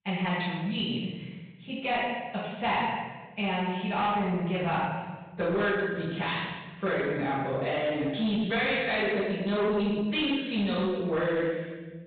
and had to read, he'd get upset, and he'd often give up. The word could "be cat," for example, and he's very excited because he know he thinks he knows the word,